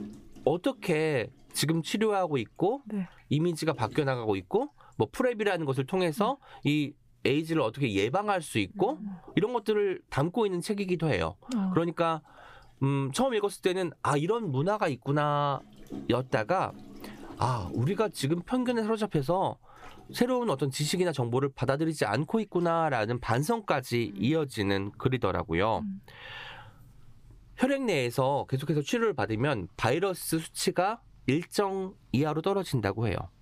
어떻게 지금 치료하고 있고 네. 이미지가 바뀌어 나가고 있고 뭐 프렙이라는 것을 통해서 음. 이 에이즈를 어떻게 예방할 수 있고 음. 이런 것들을 담고 있는 책이기도 해요. 어. 그러니까 음 처음 읽었을 때는 아 이런 문화가 있구나 였다가 아 우리가 지금 편견에 사로잡혀서 새로운 어떤 지식이나 정보를 받아들이지 않고 있구나라는 반성까지 음. 이어지는 글이더라고요. 음. 혈액 내에서 계속해서 치료를 받으면 바이러스 수치가 일정 이하로 떨어진다고 해요.